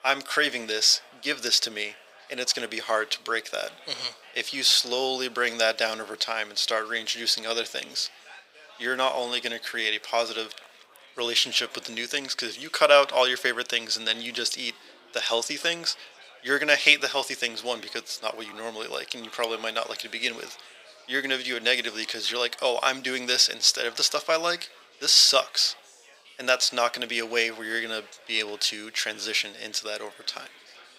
i'm craving this give this to me and it's going to be hard to break that mm-hmm. if you slowly bring that down over time and start reintroducing other things you're not only going to create a positive relationship with the new things, because if you cut out all your favorite things and then you just eat the healthy things, you're going to hate the healthy things one, because it's not what you normally like, and you probably might not like it to begin with. You're going to view it negatively because you're like, oh, I'm doing this instead of the stuff I like. This sucks. And that's not going to be a way where you're going to be able to transition into that over time.